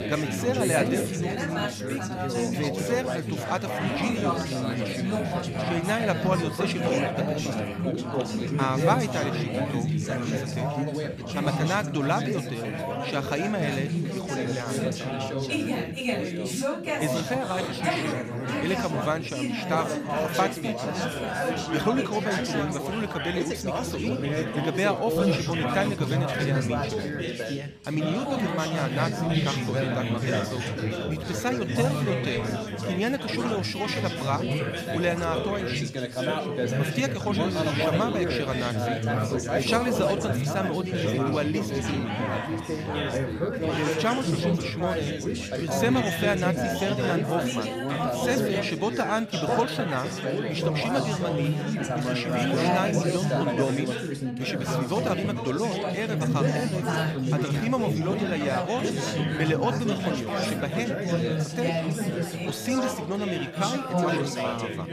גם הצר על היעדר חינוך מיני מספיק והצר על תופעת הפריג'ידיות הנשית, שאינה אלא פועל יוצא של חינוך דכאני. האהבה הייתה לשיטתו, ואני מצטט, המתנה הגדולה ביותר שהחיים האלה יכולים להעניק. אזרחי הרייך השלישי, אלה כמובן שהמשטר חפץ בעיקרם, יכלו לקרוא בעיתונים ואפילו לקבל ייעוץ מקצועי לגבי האופן שבו ניתן לגוון את חיי המין שלהם. המיניות בגרמניה הנאצית, כך טוענת דגמר הרצוג, נתפסה יותר ויותר כעניין הקשור לאושרו של הפרט ולהנאתו האישית. מפתיע ככל שזה יישמע בהקשר הנאצי, אפשר לזהות כאן תפיסה מאוד אינדיבידואליסטית של מיניות. ב-1938 פרסם הרופא הנאצי פרדינן הופמן ספר שבו טען כי בכל שנה משתמשים הגרמנים בכ-72 מיליון קונדומים, ושבסביבות הערים הגדולות, ערב אחר ערב, הדרכים המובילות אל היערות מלאות במכוניות שבהן, ואני מצטט, עושים בסגנון אמריקאי את מה שנקרא